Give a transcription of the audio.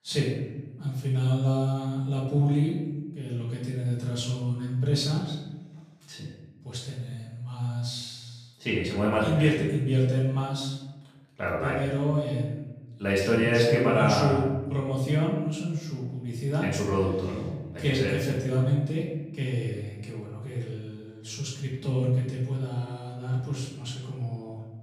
Sí, al final la, la Publi, que lo que tiene detrás son empresas, sí. pues tienen más. Sí, se mueve más invierte Invierten más. Claro, la, en, la historia en su, es que en su, para… En su promoción, no sé, en su publicidad. En su producto, ¿no? Hay que que efectivamente, que, que bueno, que el suscriptor que te pueda dar, pues no sé cómo…